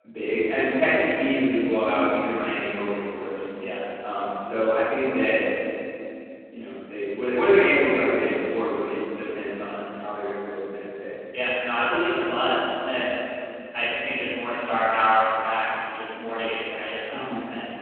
big, and Tech can easily blow out either Miami or Wake Forest, yeah. Um, so I think that you know they what, what the game looks like the day before really depends mm-hmm. on how they're going to play the next day. Yeah, no, I believe in Buzz. and I just think there's more star power on Tech and just more to get excited about mm-hmm. and.